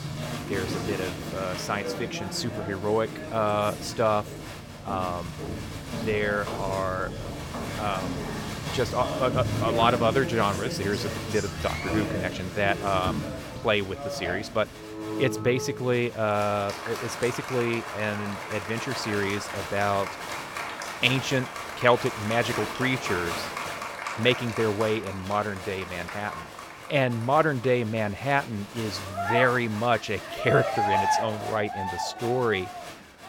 there's a bit of uh, science fiction superheroic uh, stuff. Um, there are um, just a, a, a lot of other genres. here's a bit of the Doctor Who connection that um, play with the series. But it's basically uh, it's basically an adventure series about ancient Celtic magical creatures making their way in modern day Manhattan. And modern day Manhattan is very much a character in its own right in the story.